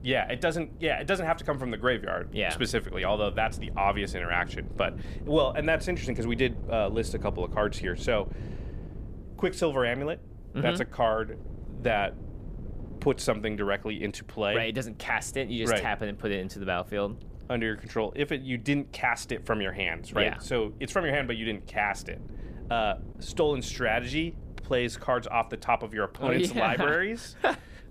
yeah it doesn't yeah it doesn't have to come from the graveyard yeah. specifically although that's the obvious interaction but well and that's interesting because we did uh, list a couple of cards here so quicksilver amulet mm-hmm. that's a card that puts something directly into play right it doesn't cast it you just right. tap it and put it into the battlefield under your control, if it you didn't cast it from your hands, right? Yeah. So it's from your hand, but you didn't cast it. Uh, Stolen strategy plays cards off the top of your opponent's oh, yeah. libraries.